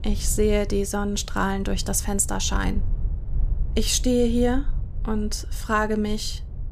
ich sehe die Sonnenstrahlen durch das Fenster schein. Ich stehe hier und frage mich,